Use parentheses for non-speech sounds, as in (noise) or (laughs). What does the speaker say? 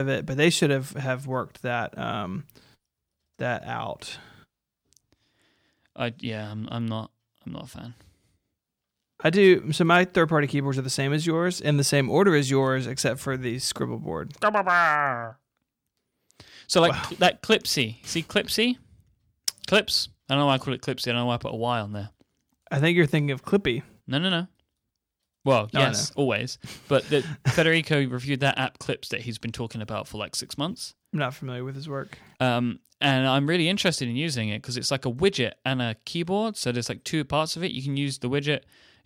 it. But they should have have worked that um that out i yeah i'm i'm not i'm not a fan. i do so my third-party keyboards are the same as yours in the same order as yours except for the scribble board. so like wow. that clipsy see clipsy clips i don't know why i call it clipsy i don't know why i put a y on there i think you're thinking of clippy no no no well no yes always but the, (laughs) federico reviewed that app clips that he's been talking about for like six months. Not familiar with his work um, and I'm really interested in using it because it's like a widget and a keyboard, so there's like two parts of it. You can use the widget